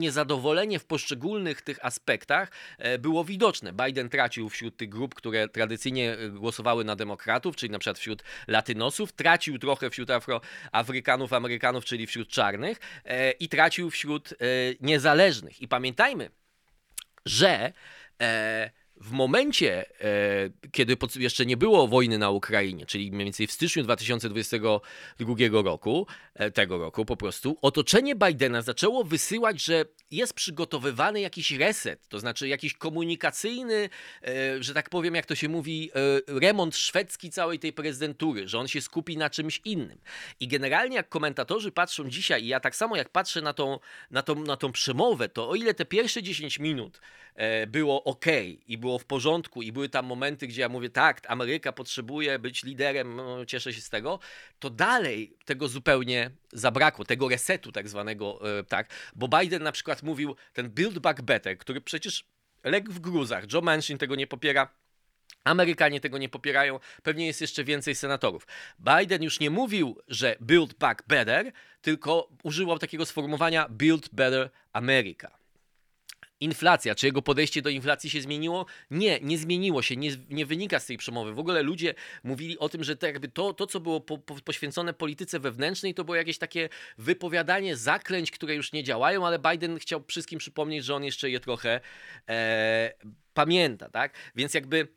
w poszczególnych tych aspektach było widoczne. Biden tracił wśród tych grup, które tradycyjnie głosowały na demokratów, czyli na przykład wśród Latynosów, tracił trochę wśród Afrykanów, Amerykanów, czyli wśród czarnych i tracił wśród niezależnych. I pamiętajmy, że w momencie, kiedy jeszcze nie było wojny na Ukrainie, czyli mniej więcej w styczniu 2022 roku, tego roku po prostu otoczenie Bidena zaczęło wysyłać, że jest przygotowywany jakiś reset, to znaczy jakiś komunikacyjny, że tak powiem, jak to się mówi, remont szwedzki całej tej prezydentury, że on się skupi na czymś innym. I generalnie, jak komentatorzy patrzą dzisiaj, i ja tak samo jak patrzę na tą, na tą, na tą przemowę, to o ile te pierwsze 10 minut było ok i było, w porządku i były tam momenty gdzie ja mówię tak, Ameryka potrzebuje być liderem, cieszę się z tego, to dalej tego zupełnie zabrakło, tego resetu tak zwanego tak, bo Biden na przykład mówił ten build back better, który przecież legł w gruzach. Joe Manchin tego nie popiera. Amerykanie tego nie popierają. Pewnie jest jeszcze więcej senatorów. Biden już nie mówił, że build back better, tylko użył takiego sformułowania build better America. Inflacja, czy jego podejście do inflacji się zmieniło? Nie, nie zmieniło się, nie, nie wynika z tej przemowy. W ogóle ludzie mówili o tym, że to, jakby to, to co było po, po, poświęcone polityce wewnętrznej, to było jakieś takie wypowiadanie zaklęć, które już nie działają, ale Biden chciał wszystkim przypomnieć, że on jeszcze je trochę. E- Pamięta, tak? Więc jakby,